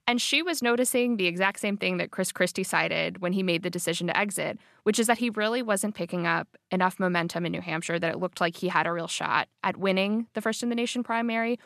And she was noticing the exact same thing that Chris Christie cited when he made the decision to exit, which is that he really wasn't picking up enough momentum in New Hampshire that it looked like he had a real shot at winning the first in the nation primary